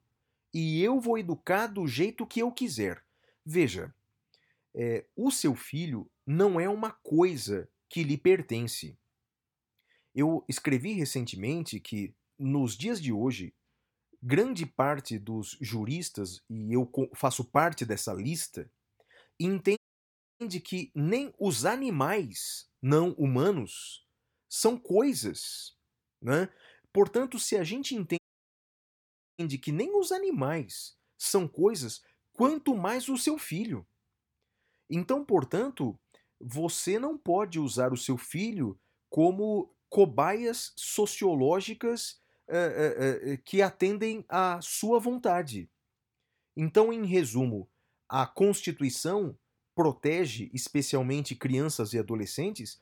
E eu vou educar do jeito que eu quiser. Veja, é, o seu filho não é uma coisa que lhe pertence. Eu escrevi recentemente que, nos dias de hoje, grande parte dos juristas, e eu co- faço parte dessa lista, entende que nem os animais não humanos são coisas. Né? Portanto, se a gente entende que nem os animais são coisas. Quanto mais o seu filho. Então, portanto, você não pode usar o seu filho como cobaias sociológicas uh, uh, uh, que atendem à sua vontade. Então, em resumo, a Constituição protege especialmente crianças e adolescentes,